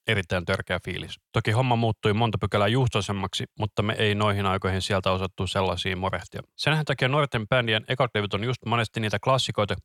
erittäin törkeä fiilis. Toki homma muuttui monta pykälää juustoisemmaksi, mutta me ei noihin aikoihin sieltä osattu sellaisiin morehtia. Senhän takia nuorten bändien ekaklevit on just monesti niitä klassikoita,